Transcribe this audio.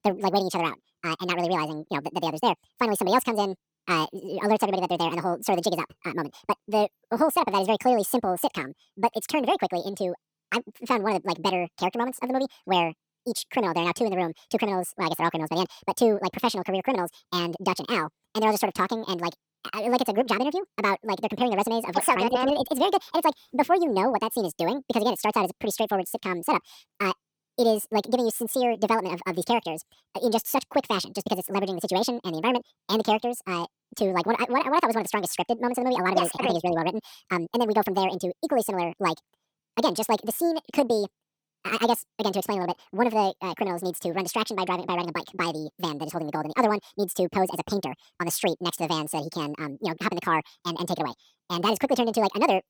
they're like waiting each other out uh, and not really realizing you know that, that the other's there finally somebody else comes in uh, Alerts everybody that they're there and the whole sort of the jig is up uh, moment. But the whole setup of that is very clearly simple sitcom, but it's turned very quickly into I found one of the like better character moments of the movie where each criminal, there are now two in the room, two criminals. Well, I guess they're all criminals by the end, but two like professional career criminals and Dutch and Al. And they're all just sort of talking and like. Uh, like it's a group job interview about like they're comparing the resumes of what what's so have committed it's, it's very good and it's like before you know what that scene is doing because again it starts out as a pretty straightforward sitcom setup uh it is like giving you sincere development of of these characters in just such quick fashion just because it's leveraging the situation and the environment and the characters uh to like one I what I what I thought was one of the strongest scripted moments of the movie. A lot of yes, it is agreed. I think is really well written. Um and then we go from there into equally similar like again, just like the scene could be I I guess again to explain a little bit, one of the uh, criminals needs to run distraction by driving by riding a bike by the van that is holding the gold and the other one needs to pose as a painter. On the street next to the van, so that he can, um, you know, hop in the car and and take it away, and that is quickly turned into like another.